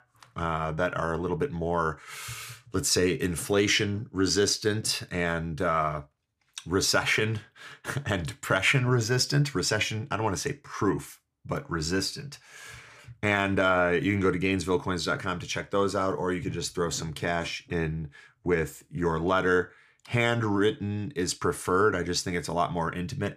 uh, that are a little bit more Let's say inflation resistant and uh, recession and depression resistant. Recession—I don't want to say proof, but resistant. And uh, you can go to GainesvilleCoins.com to check those out, or you could just throw some cash in with your letter. Handwritten is preferred. I just think it's a lot more